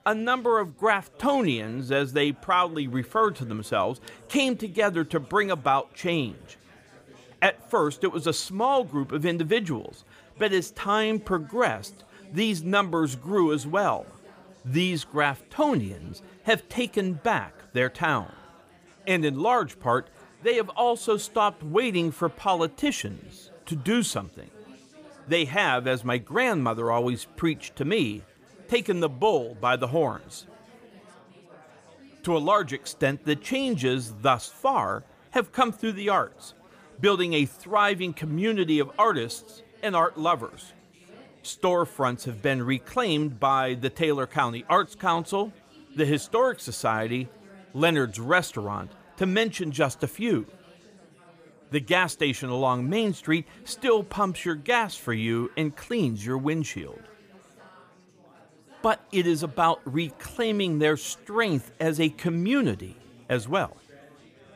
a number of graftonians as they proudly refer to themselves came together to bring about change at first it was a small group of individuals but as time progressed these numbers grew as well these graftonians have taken back their town and in large part, they have also stopped waiting for politicians to do something. They have, as my grandmother always preached to me, taken the bull by the horns. To a large extent, the changes thus far have come through the arts, building a thriving community of artists and art lovers. Storefronts have been reclaimed by the Taylor County Arts Council, the Historic Society. Leonard's Restaurant, to mention just a few. The gas station along Main Street still pumps your gas for you and cleans your windshield. But it is about reclaiming their strength as a community as well.